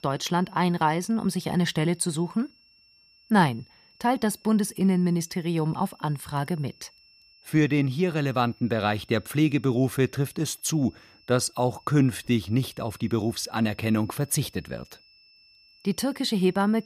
Deutschland einreisen, um sich eine Stelle zu suchen? Nein, teilt das Bundesinnenministerium auf Anfrage mit. Für den hier relevanten Bereich der Pflegeberufe trifft es zu, dass auch künftig nicht auf die Berufsanerkennung verzichtet wird. Die türkische Hebamme